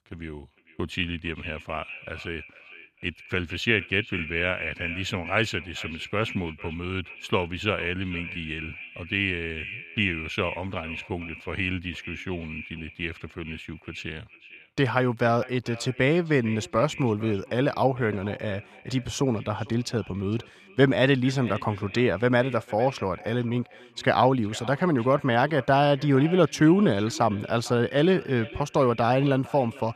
kan vi jo gå tidligt hjem herfra. Altså... Et kvalificeret gæt vil være, at han ligesom rejser det som et spørgsmål på mødet. Slår vi så alle mink ihjel? Og det øh, bliver jo så omdrejningspunktet for hele diskussionen de, de efterfølgende syv kvarterer. Det har jo været et øh, tilbagevendende spørgsmål ved alle afhøringerne af, af de personer, der har deltaget på mødet. Hvem er det ligesom, der konkluderer? Hvem er det, der foreslår, at alle mink skal aflives? Og der kan man jo godt mærke, at der er de alligevel er tøvende alle sammen. Altså alle øh, påstår jo, at der er en eller anden form for